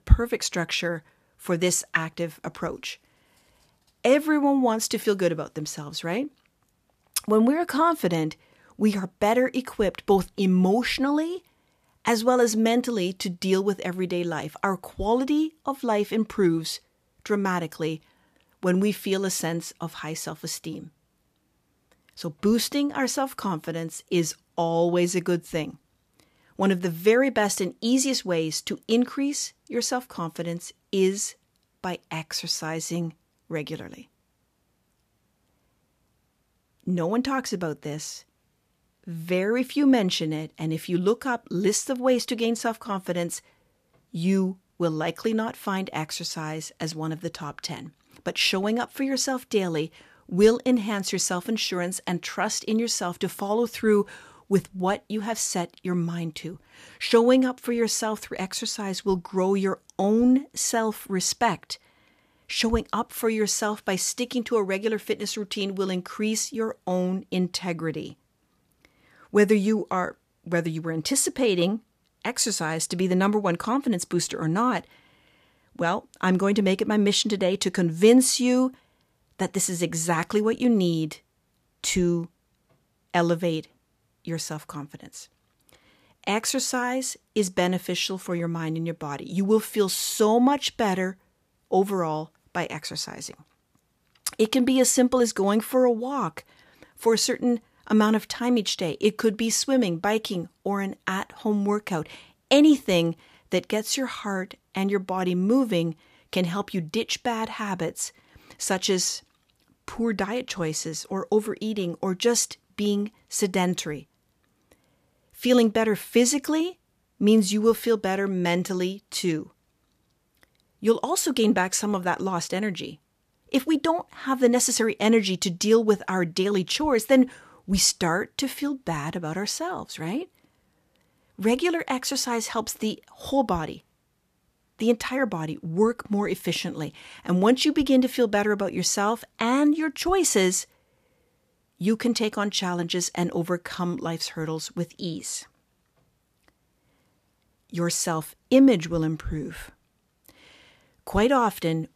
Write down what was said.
perfect structure for this active approach. Everyone wants to feel good about themselves, right? When we're confident, we are better equipped both emotionally. As well as mentally to deal with everyday life. Our quality of life improves dramatically when we feel a sense of high self esteem. So, boosting our self confidence is always a good thing. One of the very best and easiest ways to increase your self confidence is by exercising regularly. No one talks about this. Very few mention it, and if you look up lists of ways to gain self confidence, you will likely not find exercise as one of the top 10. But showing up for yourself daily will enhance your self insurance and trust in yourself to follow through with what you have set your mind to. Showing up for yourself through exercise will grow your own self respect. Showing up for yourself by sticking to a regular fitness routine will increase your own integrity. Whether you are whether you were anticipating exercise to be the number one confidence booster or not, well, I'm going to make it my mission today to convince you that this is exactly what you need to elevate your self confidence. Exercise is beneficial for your mind and your body. You will feel so much better overall by exercising. It can be as simple as going for a walk for a certain Amount of time each day. It could be swimming, biking, or an at home workout. Anything that gets your heart and your body moving can help you ditch bad habits such as poor diet choices or overeating or just being sedentary. Feeling better physically means you will feel better mentally too. You'll also gain back some of that lost energy. If we don't have the necessary energy to deal with our daily chores, then we start to feel bad about ourselves, right? Regular exercise helps the whole body, the entire body, work more efficiently. And once you begin to feel better about yourself and your choices, you can take on challenges and overcome life's hurdles with ease. Your self image will improve. Quite often,